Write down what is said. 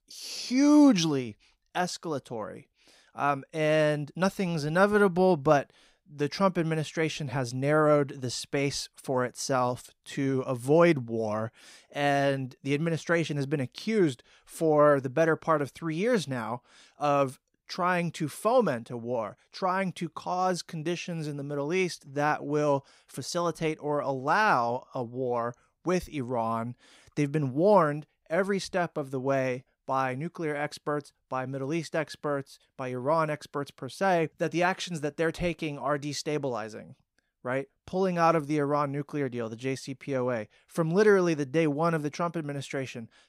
hugely escalatory. Um, and nothing's inevitable, but the Trump administration has narrowed the space for itself to avoid war. And the administration has been accused for the better part of three years now of. Trying to foment a war, trying to cause conditions in the Middle East that will facilitate or allow a war with Iran. They've been warned every step of the way by nuclear experts, by Middle East experts, by Iran experts per se, that the actions that they're taking are destabilizing, right? Pulling out of the Iran nuclear deal, the JCPOA, from literally the day one of the Trump administration,